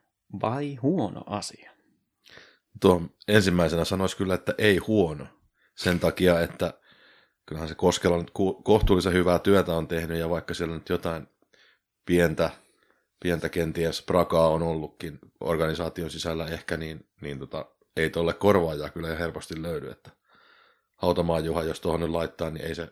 vai huono asia? Tuo, ensimmäisenä sanoisi kyllä, että ei huono. Sen takia, että kyllähän se Koskela nyt kohtuullisen hyvää työtä on tehnyt ja vaikka siellä nyt jotain pientä, pientä kenties prakaa on ollutkin organisaation sisällä ehkä, niin, niin tota, ei tuolle korvaajaa kyllä helposti löydy. Että hautamaan jos tuohon nyt laittaa, niin ei se